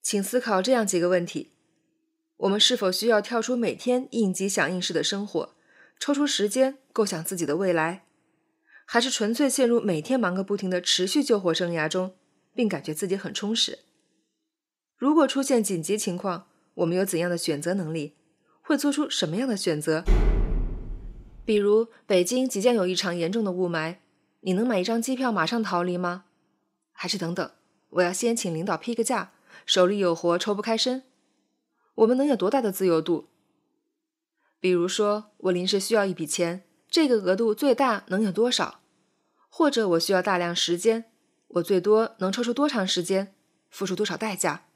请思考这样几个问题：我们是否需要跳出每天应急响应式的生活？抽出时间构想自己的未来，还是纯粹陷入每天忙个不停的持续救火生涯中，并感觉自己很充实？如果出现紧急情况，我们有怎样的选择能力？会做出什么样的选择？比如北京即将有一场严重的雾霾，你能买一张机票马上逃离吗？还是等等，我要先请领导批个假，手里有活抽不开身？我们能有多大的自由度？比如说，我临时需要一笔钱，这个额度最大能有多少？或者我需要大量时间，我最多能抽出多长时间，付出多少代价